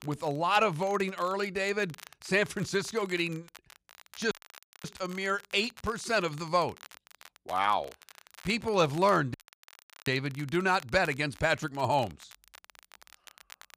with a lot of voting early, David. San Francisco getting just a mere 8% of the vote. Wow. People have learned, David, you do not bet against Patrick Mahomes.